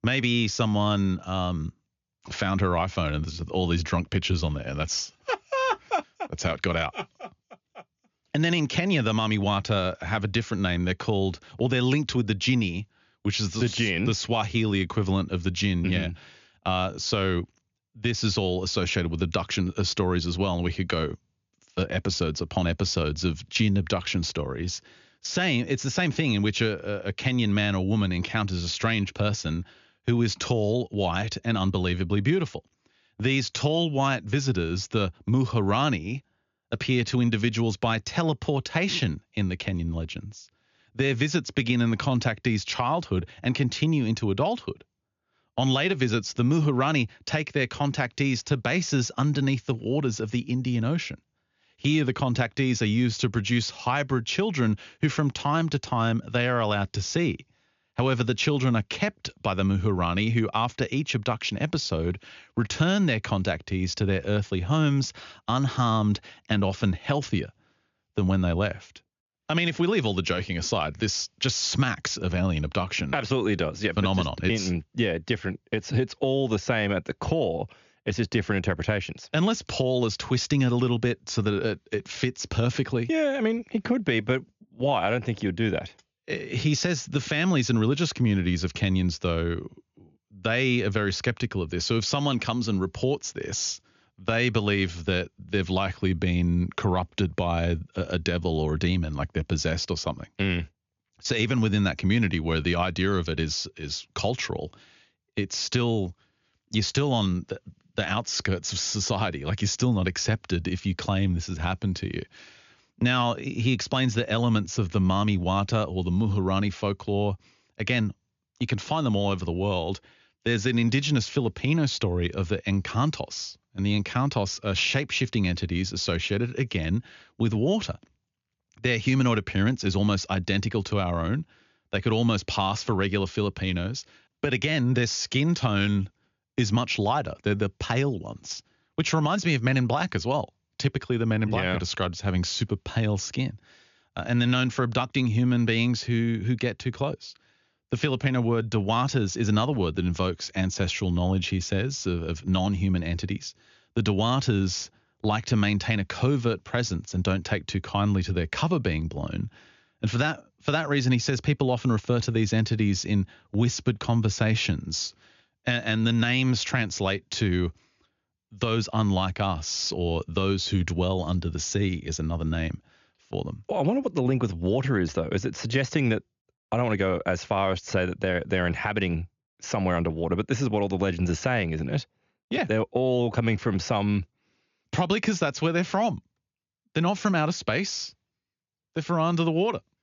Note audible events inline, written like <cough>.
maybe someone um found her iphone and there's all these drunk pictures on there and that's <laughs> that's how it got out and then in kenya the Mamiwata have a different name they're called or well, they're linked with the jinn which is the the, gin. S- the swahili equivalent of the gin. Mm-hmm. yeah uh, so this is all associated with abduction of stories as well and we could go Episodes upon episodes of jinn abduction stories. Same, it's the same thing in which a, a Kenyan man or woman encounters a strange person who is tall, white, and unbelievably beautiful. These tall white visitors, the Muharani, appear to individuals by teleportation in the Kenyan legends. Their visits begin in the contactees' childhood and continue into adulthood. On later visits, the Muharani take their contactees to bases underneath the waters of the Indian Ocean. Here, the contactees are used to produce hybrid children, who from time to time they are allowed to see. However, the children are kept by the Muhurani, who, after each abduction episode, return their contactees to their earthly homes unharmed and often healthier than when they left. I mean, if we leave all the joking aside, this just smacks of alien abduction. Absolutely, does yeah, phenomenon. But just, it's, it's, yeah, different. It's it's all the same at the core. It's just different interpretations. Unless Paul is twisting it a little bit so that it, it fits perfectly. Yeah, I mean, it could be, but why? I don't think you would do that. He says the families and religious communities of Kenyans, though, they are very skeptical of this. So if someone comes and reports this, they believe that they've likely been corrupted by a, a devil or a demon, like they're possessed or something. Mm. So even within that community where the idea of it is is cultural, it's still you're still on the the outskirts of society. Like, you're still not accepted if you claim this has happened to you. Now, he explains the elements of the Mami Wata or the Muhurani folklore. Again, you can find them all over the world. There's an indigenous Filipino story of the Encantos. And the Encantos are shape-shifting entities associated, again, with water. Their humanoid appearance is almost identical to our own. They could almost pass for regular Filipinos. But again, their skin tone... Is much lighter. They're the pale ones, which reminds me of men in black as well. Typically, the men in black yeah. are described as having super pale skin. Uh, and they're known for abducting human beings who who get too close. The Filipino word dewatas is another word that invokes ancestral knowledge, he says, of, of non human entities. The dewatas like to maintain a covert presence and don't take too kindly to their cover being blown. And for that, for that reason, he says people often refer to these entities in whispered conversations and the names translate to those unlike us or those who dwell under the sea is another name for them. Well, i wonder what the link with water is though. is it suggesting that i don't want to go as far as to say that they're they're inhabiting somewhere underwater but this is what all the legends are saying isn't it? yeah that they're all coming from some probably because that's where they're from. they're not from outer space. they're from under the water.